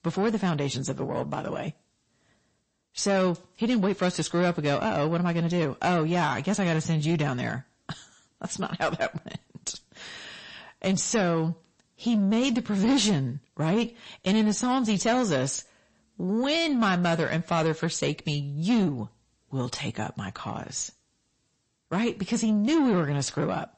before the foundations of the world. By the way, so He didn't wait for us to screw up and go, "Oh, what am I going to do?" Oh, yeah, I guess I got to send you down there. That's not how that went. And so. He made the provision, right? And in the Psalms, he tells us, when my mother and father forsake me, you will take up my cause, right? Because he knew we were going to screw up.